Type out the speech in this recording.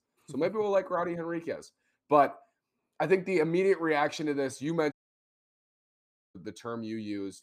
so maybe we'll like Ronnie Henriquez but I think the immediate reaction to this you mentioned the the term you